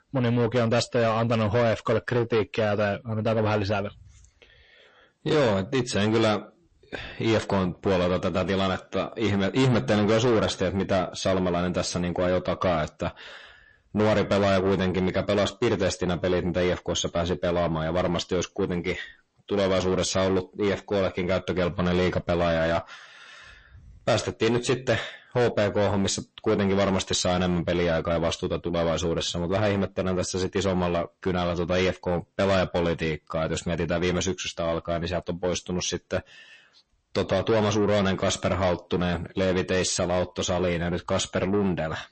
moni muukin on tästä jo antanut HFKlle kritiikkiä, tai annetaanko vähän lisää vielä? Joo, itse en kyllä IFK on puolelta tätä tilannetta. Ihmettelen kyllä suuresti, että mitä Salmelainen tässä niin kuin että nuori pelaaja kuitenkin, mikä pelasi pirteästi nämä pelit, mitä IFKssa pääsi pelaamaan ja varmasti olisi kuitenkin tulevaisuudessa ollut IFKllekin käyttökelpoinen liikapelaaja ja päästettiin nyt sitten HPK, missä kuitenkin varmasti saa enemmän peliaikaa ja vastuuta tulevaisuudessa, mutta vähän ihmettelen tässä sitten isommalla kynällä tuota IFK-pelaajapolitiikkaa, jos mietitään viime syksystä alkaen, niin sieltä on poistunut sitten tuota, Tuomas Uronen, Kasper Halttunen, Leevi Teissala, ja nyt Kasper Lundella